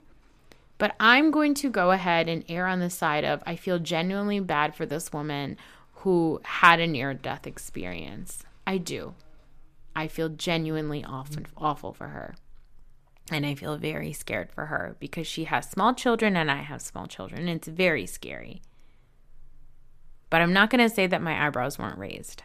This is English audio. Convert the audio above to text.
But I'm going to go ahead and err on the side of I feel genuinely bad for this woman who had a near-death experience i do i feel genuinely awful, awful for her and i feel very scared for her because she has small children and i have small children it's very scary but i'm not going to say that my eyebrows weren't raised